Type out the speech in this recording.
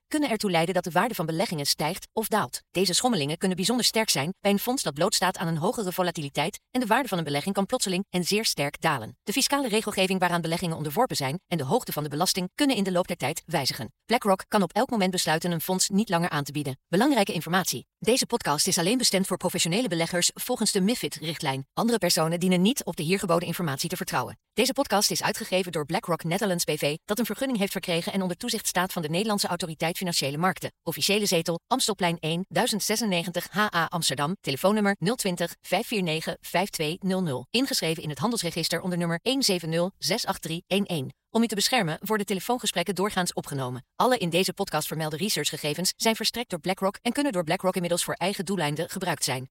kunnen ertoe leiden dat de waarde van beleggingen stijgt of daalt. Deze schommelingen kunnen bijzonder sterk zijn bij een fonds dat blootstaat aan een hogere volatiliteit en de waarde van een belegging kan plotseling en zeer sterk dalen. De fiscale regelgeving waaraan beleggingen onderworpen zijn en de hoogte van de belasting kunnen in de loop der tijd wijzigen. BlackRock kan op elk moment besluiten een fonds niet langer aan te bieden. Belangrijke informatie: deze podcast is alleen bestemd voor professionele beleggers volgens de MIFID-richtlijn. Andere personen dienen niet op de hier geboden informatie te vertrouwen. Deze podcast is uitgegeven door BlackRock Netherlands BV, dat een vergunning heeft verkregen en onder toezicht staat van de Nederlandse Autoriteit Financiële Markten. Officiële zetel, Amstelplein 1, 1096 HA Amsterdam, telefoonnummer 020-549-5200. Ingeschreven in het handelsregister onder nummer 170-683-11. Om u te beschermen worden telefoongesprekken doorgaans opgenomen. Alle in deze podcast vermelde researchgegevens zijn verstrekt door BlackRock en kunnen door BlackRock inmiddels voor eigen doeleinden gebruikt zijn.